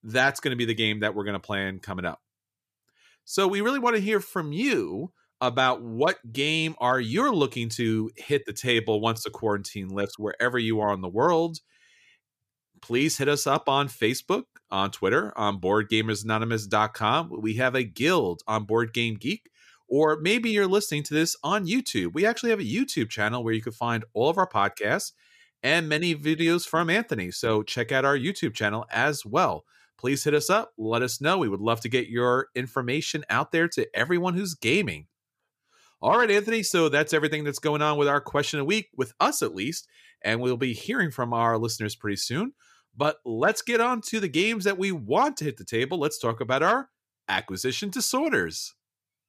that's going to be the game that we're going to plan coming up. So we really want to hear from you about what game are you're looking to hit the table once the quarantine lifts, wherever you are in the world. Please hit us up on Facebook, on Twitter, on BoardGamersAnonymous.com. We have a guild on BoardGameGeek, or maybe you're listening to this on YouTube. We actually have a YouTube channel where you can find all of our podcasts and many videos from Anthony. So check out our YouTube channel as well. Please hit us up. Let us know. We would love to get your information out there to everyone who's gaming. All right, Anthony. So that's everything that's going on with our question of the week, with us at least. And we'll be hearing from our listeners pretty soon. But let's get on to the games that we want to hit the table. Let's talk about our acquisition disorders.